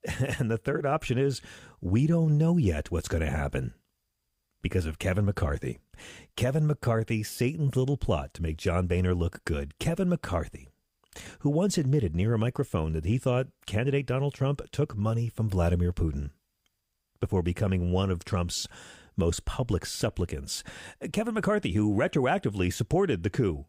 and the third option is we don't know yet what's going to happen because of Kevin McCarthy, Kevin McCarthy, Satan's little plot to make John Boehner look good, Kevin McCarthy, who once admitted near a microphone that he thought candidate Donald Trump took money from Vladimir Putin. Before becoming one of Trump's most public supplicants, Kevin McCarthy, who retroactively supported the coup